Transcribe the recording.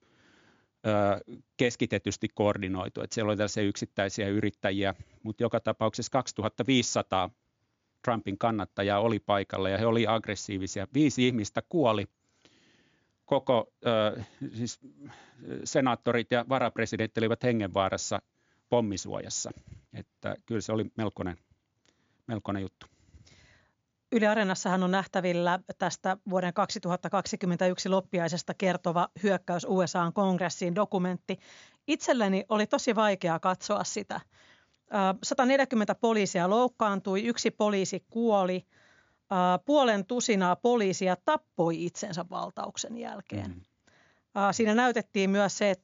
keskitetysti koordinoitu, että siellä oli tällaisia yksittäisiä yrittäjiä, mutta joka tapauksessa 2500 Trumpin kannattajaa oli paikalla ja he olivat aggressiivisia. Viisi ihmistä kuoli, koko, äh, siis senaattorit ja varapresidentti olivat hengenvaarassa pommisuojassa. Että kyllä se oli melkoinen, melkoinen juttu. Yli Areenassahan on nähtävillä tästä vuoden 2021 loppiaisesta kertova hyökkäys USA-kongressiin dokumentti. Itselleni oli tosi vaikeaa katsoa sitä. 140 poliisia loukkaantui, yksi poliisi kuoli, puolen tusinaa poliisia tappoi itsensä valtauksen jälkeen. Mm. Siinä näytettiin myös se,